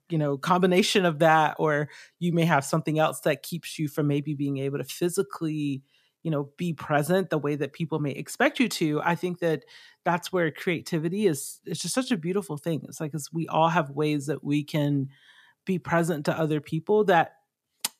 you know, combination of that, or you may have something else that keeps you from maybe being able to physically, you know, be present the way that people may expect you to. I think that that's where creativity is. It's just such a beautiful thing. It's like it's, we all have ways that we can be present to other people that